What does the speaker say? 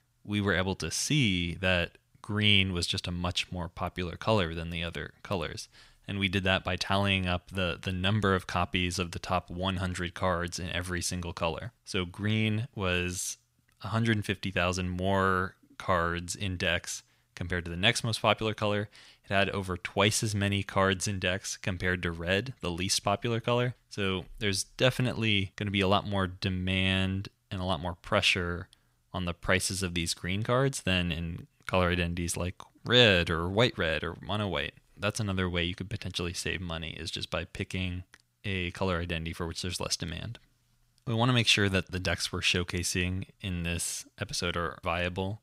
we were able to see that. Green was just a much more popular color than the other colors, and we did that by tallying up the the number of copies of the top 100 cards in every single color. So green was 150,000 more cards in decks compared to the next most popular color. It had over twice as many cards in decks compared to red, the least popular color. So there's definitely going to be a lot more demand and a lot more pressure on the prices of these green cards than in color identities like red or white red or mono white. That's another way you could potentially save money is just by picking a color identity for which there's less demand. We want to make sure that the decks we're showcasing in this episode are viable.